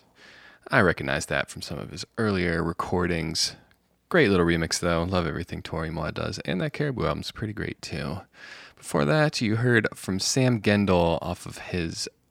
I recognize that from some of his earlier recordings. Great little remix, though. Love everything Toro Moi does, and that Caribou album's pretty great, too before that you heard from sam gendel off of his